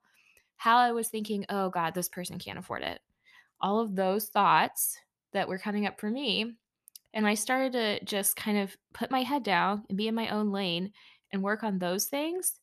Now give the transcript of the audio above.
how i was thinking oh god this person can't afford it all of those thoughts that were coming up for me. And I started to just kind of put my head down and be in my own lane and work on those things